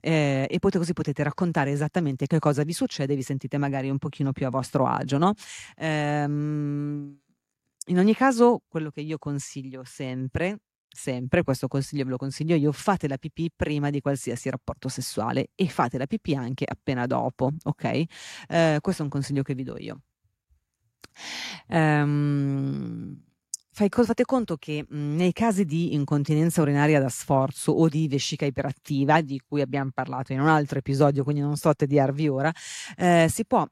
eh, e pot- così potete raccontare esattamente che cosa vi succede vi sentite magari un pochino più a vostro agio no? eh, in ogni caso, quello che io consiglio sempre, sempre questo consiglio ve lo consiglio io: fate la pipì prima di qualsiasi rapporto sessuale e fate la pipì anche appena dopo, ok? Uh, questo è un consiglio che vi do io. Ehm. Um... Fate conto che mh, nei casi di incontinenza urinaria da sforzo o di vescica iperattiva, di cui abbiamo parlato in un altro episodio, quindi non so tediarvi ora, eh, si può